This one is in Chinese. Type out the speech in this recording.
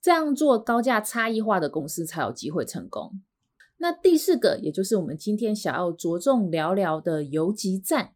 这样做高价差异化的公司才有机会成功。那第四个，也就是我们今天想要着重聊聊的游击战